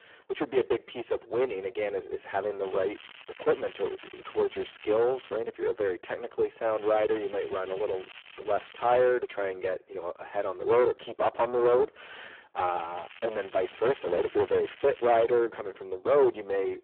which would be a big piece of winning again is, is having the right equipment to, towards your skills right if you're a very technically sound rider you might run a little less tire to try and get you know ahead on the road or keep up on the road uh, and then vice versa right if you're a very fit rider coming from the road you may